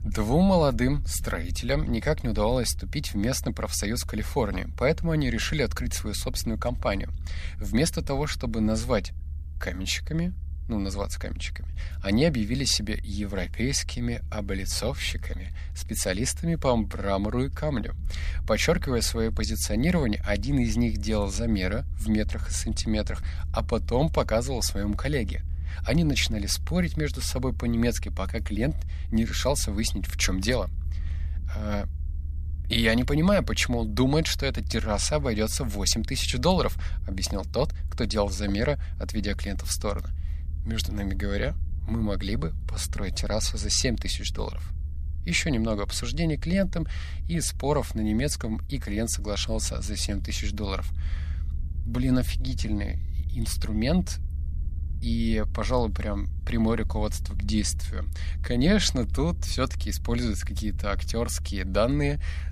Двум молодым строителям никак не удавалось вступить в местный профсоюз Калифорнии, поэтому они решили открыть свою собственную компанию. Вместо того, чтобы назвать каменщиками, ну, назваться каменщиками, они объявили себя европейскими облицовщиками, специалистами по мрамору и камню. Подчеркивая свое позиционирование, один из них делал замеры в метрах и сантиметрах, а потом показывал своему коллеге. Они начинали спорить между собой по-немецки, пока клиент не решался выяснить, в чем дело. «И я не понимаю, почему он думает, что эта терраса обойдется в 8 тысяч долларов», объяснил тот, кто делал замеры, отведя клиента в сторону. «Между нами говоря, мы могли бы построить террасу за 7 тысяч долларов». Еще немного обсуждений клиентам и споров на немецком, и клиент соглашался за 7 тысяч долларов. Блин, офигительный инструмент, и, пожалуй, прям прямое руководство к действию. Конечно, тут все-таки используются какие-то актерские данные,